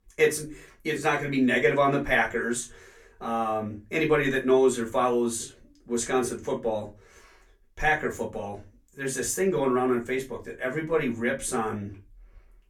It's, it's not going to be negative on the Packers. Um, anybody that knows or follows Wisconsin football, Packer football, there's this thing going around on Facebook that everybody rips on –